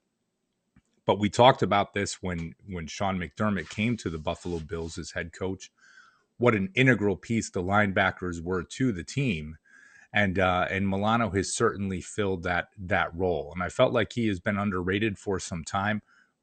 But we talked about this when when Sean McDermott came to the Buffalo Bills as head coach. What an integral piece the linebackers were to the team, and uh, and Milano has certainly filled that that role. And I felt like he has been underrated for some time.